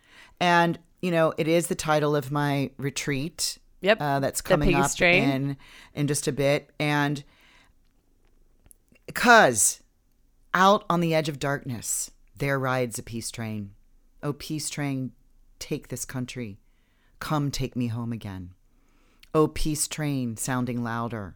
And you know it is the title of my retreat yep uh, that's coming up train. in in just a bit and cuz out on the edge of darkness there rides a peace train oh peace train take this country come take me home again oh peace train sounding louder